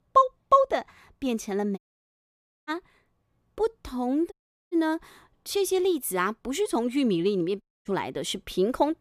啵啵啵的变成了美。不同的呢，这些粒子啊不是从玉米粒里面变出来的，是凭空